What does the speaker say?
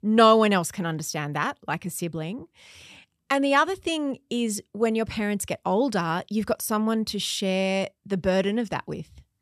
No one else can understand that like a sibling. And the other thing is when your parents get older, you've got someone to share the burden of that with.